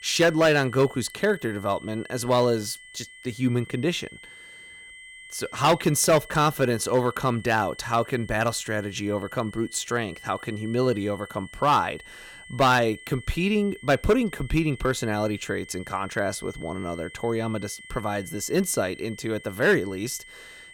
shed light on Goku's character development as well as just the human condition. So how can self confidence overcome doubt? How can battle strategy overcome brute strength? How can humility overcome pride? By competing, by putting competing personality traits in contrast with one another, Toriyama just provides this insight into, at the very least,